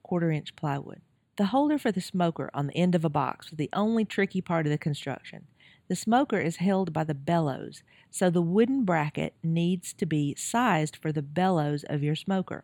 quarter inch plywood. The holder for the smoker on the end of a box was the only tricky part of the construction. The smoker is held by the bellows, so the wooden bracket needs to be sized for the bellows of your smoker.